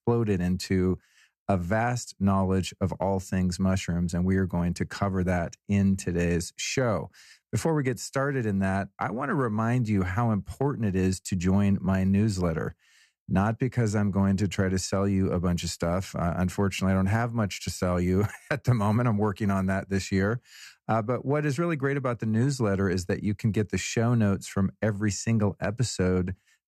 into a vast knowledge of all things mushrooms. And we are going to cover that in today's show. Before we get started in that, I want to remind you how important it is to join my newsletter. Not because I'm going to try to sell you a bunch of stuff. Uh, unfortunately, I don't have much to sell you at the moment. I'm working on that this year. Uh, but what is really great about the newsletter is that you can get the show notes from every single episode